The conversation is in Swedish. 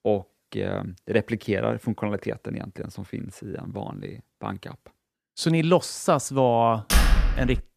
och replikerar funktionaliteten egentligen som finns i en vanlig bankapp. Så ni låtsas vara en